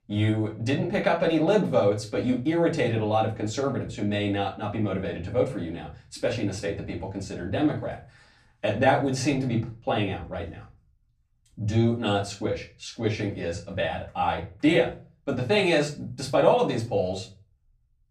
you didn't pick up any lib votes, but you irritated a lot of conservatives who may not, not be motivated to vote for you now, especially in a state that people consider Democrat that would seem to be playing out right now. Do not squish. Squishing is a bad idea. But the thing is, despite all of these polls,